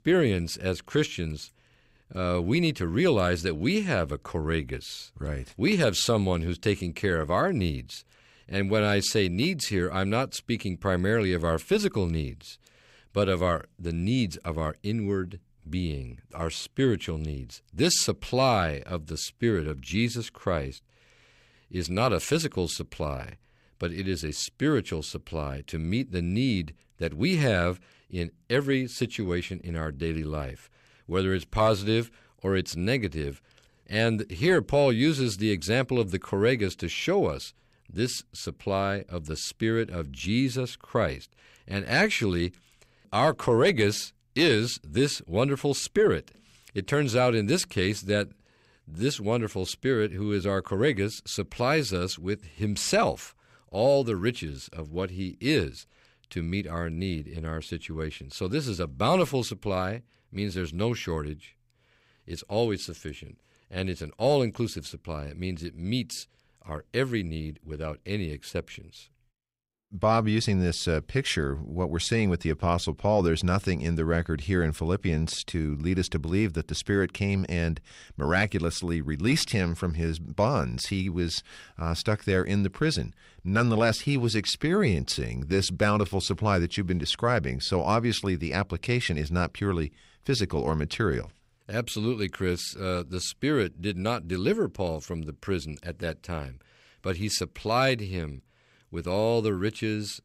as Christians, uh, we need to realize that we have a corregus right we have someone who's taking care of our needs and when i say needs here i'm not speaking primarily of our physical needs but of our the needs of our inward being our spiritual needs this supply of the spirit of jesus christ is not a physical supply but it is a spiritual supply to meet the need that we have in every situation in our daily life whether it's positive or it's negative. And here Paul uses the example of the Corregus to show us this supply of the Spirit of Jesus Christ. And actually, our Corregus is this wonderful spirit. It turns out in this case that this wonderful spirit, who is our Corregus, supplies us with himself all the riches of what he is. To meet our need in our situation. So, this is a bountiful supply, means there's no shortage, it's always sufficient, and it's an all inclusive supply, it means it meets our every need without any exceptions. Bob, using this uh, picture, what we're seeing with the Apostle Paul, there's nothing in the record here in Philippians to lead us to believe that the Spirit came and miraculously released him from his bonds. He was uh, stuck there in the prison. Nonetheless, he was experiencing this bountiful supply that you've been describing. So obviously, the application is not purely physical or material. Absolutely, Chris. Uh, the Spirit did not deliver Paul from the prison at that time, but he supplied him. With all the riches